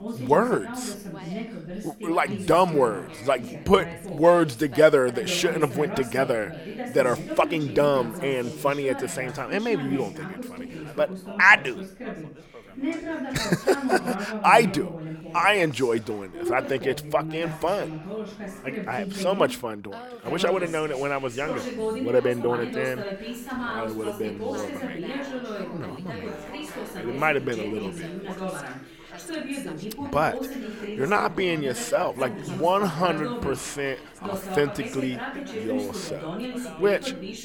words like dumb words like put words together that shouldn't have went together that are fucking dumb and funny at the same time and maybe you don't think it's funny but i do i do i enjoy doing this i think it's fucking fun I have so much fun doing it. I wish I would have known it when I was younger. Would have been doing it then. Probably would have been more of a maniac. I don't know. I'm a maniac now. I mean, it might have been a little bit worse. But you're not being yourself like 100% authentically yourself, which,